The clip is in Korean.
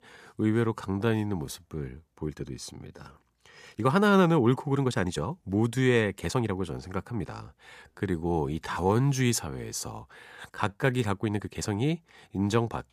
의외로 강단 있는 모습을 보일 때도 있습니다. 이거 하나 하나는 옳고 그른 것이 아니죠. 모두의 개성이라고 저는 생각합니다. 그리고 이 다원주의 사회에서 각각이 갖고 있는 그 개성이